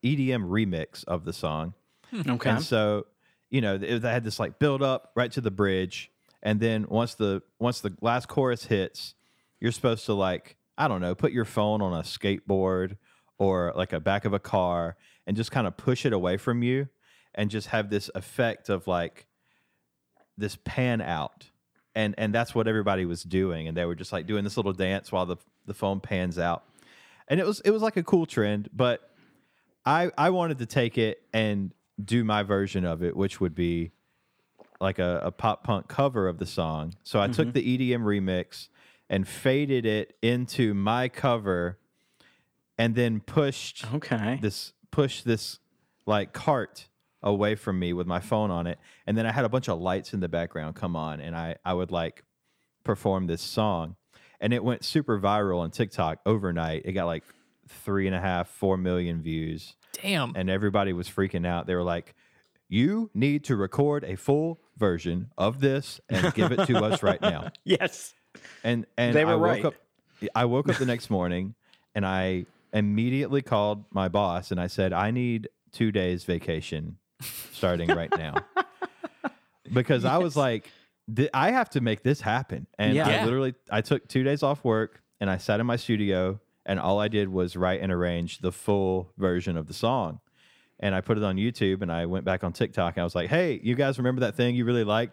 EDM remix of the song. Okay. And so you know they had this like build up right to the bridge, and then once the once the last chorus hits, you're supposed to like I don't know put your phone on a skateboard or like a back of a car. And just kind of push it away from you, and just have this effect of like this pan out, and and that's what everybody was doing, and they were just like doing this little dance while the the phone pans out, and it was it was like a cool trend. But I I wanted to take it and do my version of it, which would be like a, a pop punk cover of the song. So I mm-hmm. took the EDM remix and faded it into my cover, and then pushed okay. this. Push this like cart away from me with my phone on it, and then I had a bunch of lights in the background come on, and I, I would like perform this song, and it went super viral on TikTok overnight. It got like three and a half, four million views. Damn! And everybody was freaking out. They were like, "You need to record a full version of this and give it to us right now." Yes. And and they were I right. Woke up, I woke up the next morning, and I. Immediately called my boss and I said I need two days vacation, starting right now, because yes. I was like, I have to make this happen. And yeah. I literally I took two days off work and I sat in my studio and all I did was write and arrange the full version of the song, and I put it on YouTube and I went back on TikTok and I was like, hey, you guys remember that thing you really